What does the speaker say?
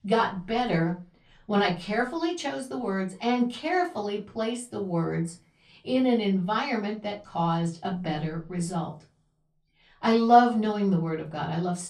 got better. When I carefully chose the words and carefully placed the words in an environment that caused a better result. I love knowing the Word of God. I love